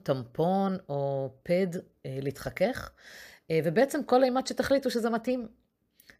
טמפון או פד אה, להתחכך, אה, ובעצם כל אימת שתחליטו שזה מתאים.